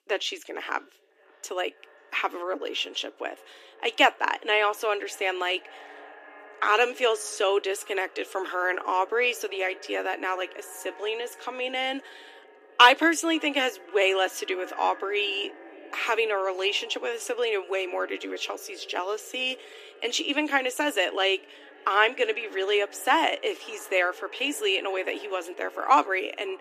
that she's going to have to, like, have a relationship with? I get that. And I also understand, like, Adam feels so disconnected from her and Aubrey. So the idea that now, like, a sibling is coming in, I personally think it has way less to do with Aubrey having a relationship with a sibling and way more to do with chelsea's jealousy and she even kind of says it like i'm gonna be really upset if he's there for paisley in a way that he wasn't there for aubrey and